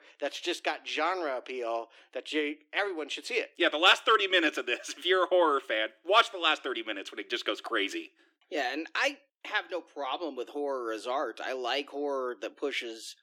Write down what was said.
that's just got genre appeal that you, everyone should see it yeah the last 30 minutes of this if you're a horror fan watch the last 30 minutes when it just goes crazy yeah and i have no problem with horror as art i like horror that pushes